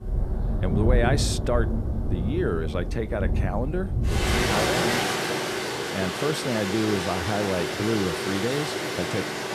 And the way I start the year is I take out a calendar with three highlighters. And first thing I do is I highlight blue or free days. I take